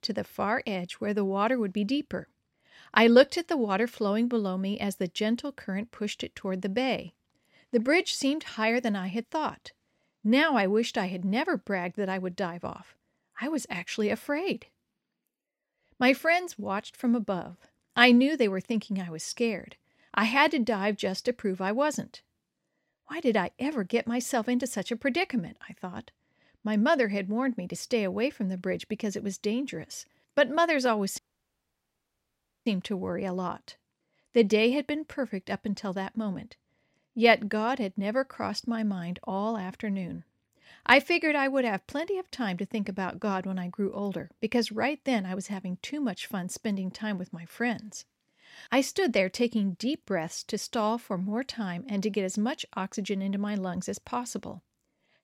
to the far edge where the water would be deeper. I looked at the water flowing below me as the gentle current pushed it toward the bay the bridge seemed higher than i had thought now i wished i had never bragged that i would dive off i was actually afraid my friends watched from above i knew they were thinking i was scared i had to dive just to prove i wasn't why did i ever get myself into such a predicament i thought my mother had warned me to stay away from the bridge because it was dangerous but mothers always seem to worry a lot the day had been perfect up until that moment. Yet God had never crossed my mind all afternoon. I figured I would have plenty of time to think about God when I grew older, because right then I was having too much fun spending time with my friends. I stood there taking deep breaths to stall for more time and to get as much oxygen into my lungs as possible.